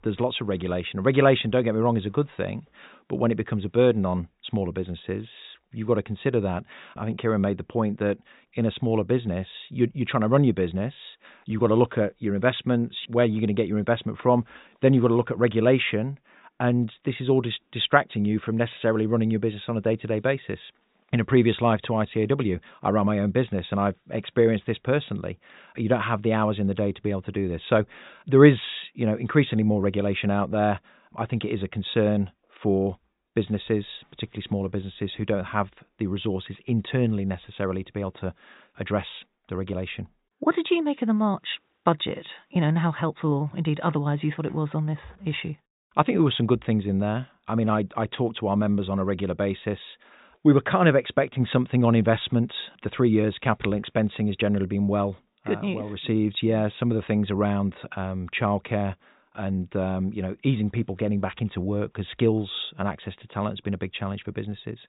there's lots of regulation. Regulation, don't get me wrong, is a good thing, but when it becomes a burden on smaller businesses, you've got to consider that. I think Kieran made the point that in a smaller business, you're, you're trying to run your business, you've got to look at your investments, where you're going to get your investment from, then you've got to look at regulation. And this is all just distracting you from necessarily running your business on a day-to-day basis. In a previous life to ICAW, I run my own business, and I've experienced this personally. You don't have the hours in the day to be able to do this. So there is, you know, increasingly more regulation out there. I think it is a concern for businesses, particularly smaller businesses, who don't have the resources internally necessarily to be able to address the regulation. What did you make of the March budget? You know, and how helpful, indeed, otherwise you thought it was on this issue. I think there were some good things in there. I mean, I, I talked to our members on a regular basis. We were kind of expecting something on investment. The three years capital and expensing has generally been well, uh, well, received. Yeah, some of the things around um, childcare and um, you know easing people getting back into work because skills and access to talent has been a big challenge for businesses.